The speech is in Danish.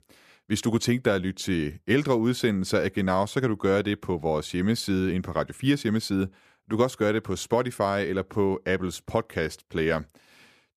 Hvis du kunne tænke dig at lytte til ældre udsendelser af Genau, så kan du gøre det på vores hjemmeside, en på Radio 4's hjemmeside. Du kan også gøre det på Spotify eller på Apples podcast Player.